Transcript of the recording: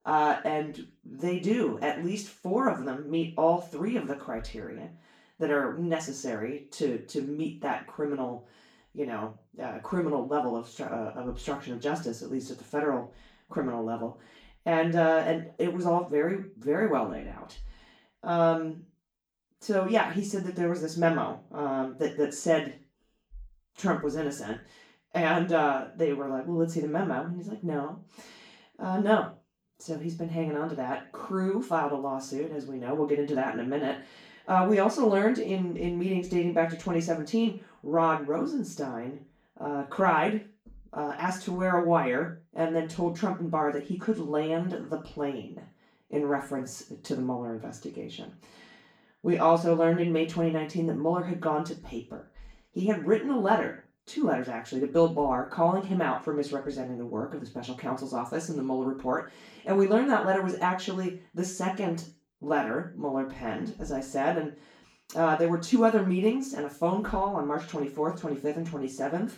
Uh, and they do; at least four of them meet all three of the criteria that are necessary to to meet that criminal, you know, uh, criminal level of uh, of obstruction of justice, at least at the federal criminal level. And, uh, and it was all very, very well laid out. Um, so, yeah, he said that there was this memo um, that, that said Trump was innocent. And uh, they were like, well, let's see the memo. And he's like, no, uh, no. So he's been hanging on to that. Crew filed a lawsuit, as we know. We'll get into that in a minute. Uh, we also learned in, in meetings dating back to 2017, Rod Rosenstein uh, cried, uh, asked to wear a wire and then told trump and barr that he could land the plane in reference to the mueller investigation we also learned in may 2019 that mueller had gone to paper he had written a letter two letters actually to bill barr calling him out for misrepresenting the work of the special counsel's office in the mueller report and we learned that letter was actually the second letter mueller penned as i said and uh, there were two other meetings and a phone call on March 24th, 25th, and 27th